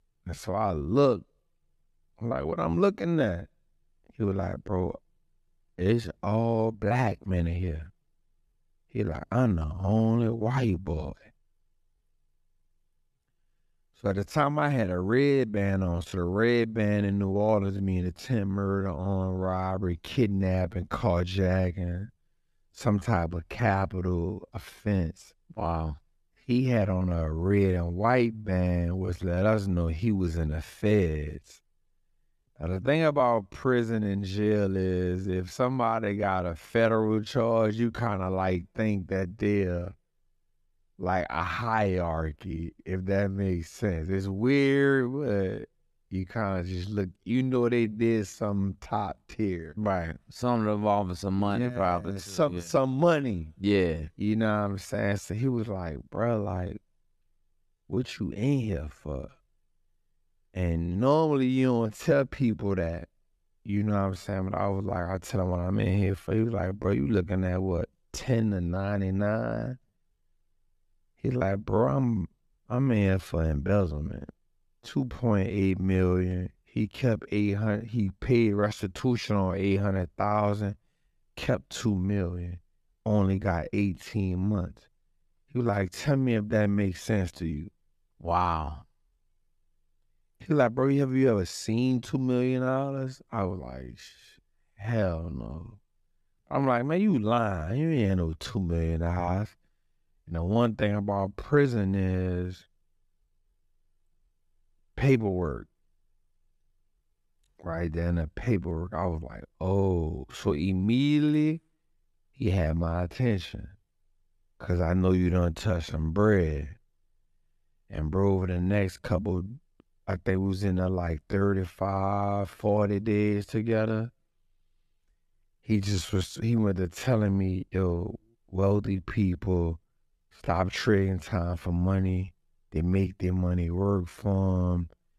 And so I look. I'm like, what I'm looking at? He was like, bro, it's all black men in here. He like, I'm the only white boy. So at the time, I had a red band on. So the red band in New Orleans means a ten murder, on robbery, kidnapping, carjacking, some type of capital offense. Wow. He had on a red and white band, which let us know he was in the Feds. Now the thing about prison and jail is, if somebody got a federal charge, you kind of like think that they're. Like a hierarchy, if that makes sense. It's weird, but you kind of just look, you know, they did some top tier. Right. Something involving some money, yeah. probably. Some, yeah. some money. Yeah. You know what I'm saying? So he was like, bro, like, what you in here for? And normally you don't tell people that, you know what I'm saying? But I was like, I tell them what I'm in here for. He was like, bro, you looking at what, 10 to 99? He's like, bro, I'm I'm in here for embezzlement. 2.8 million. He kept 800, he paid restitution on 800,000, kept 2 million, only got 18 months. He was like, tell me if that makes sense to you. Wow. He was like, bro, have you ever seen two million dollars? I was like, hell no. I'm like, man, you lying. You ain't had no two million dollars. And the one thing about prison is paperwork. Right then the paperwork, I was like, oh. So immediately he had my attention. Cause I know you don't touch some bread. And bro, over the next couple, I think we was in the like 35, 40 days together, he just was he went to telling me, yo, wealthy people, Stop trading time for money. They make their money work for them